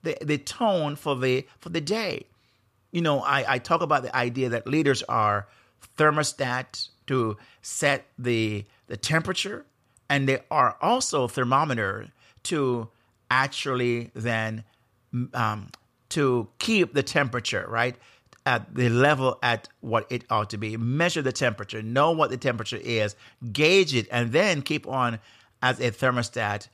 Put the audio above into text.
the, the tone for the for the day you know I, I talk about the idea that leaders are thermostat to set the, the temperature and they are also thermometer to actually then um, to keep the temperature right at the level at what it ought to be measure the temperature know what the temperature is gauge it and then keep on as a thermostat